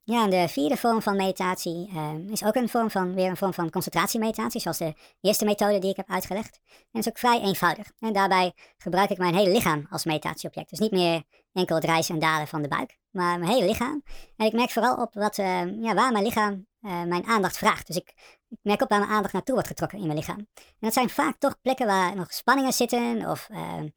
Ja, en de vierde vorm van meditatie uh, is ook een vorm van, weer een vorm van concentratiemeditatie, zoals de eerste methode die ik heb uitgelegd. En is ook vrij eenvoudig. En daarbij gebruik ik mijn hele lichaam als meditatieobject. Dus niet meer enkel het reis en dalen van de buik, maar mijn hele lichaam. En ik merk vooral op wat uh, ja, waar mijn lichaam uh, mijn aandacht vraagt. Dus ik. Ik merk op waar mijn aandacht naartoe wordt getrokken in mijn lichaam. En dat zijn vaak toch plekken waar nog spanningen zitten of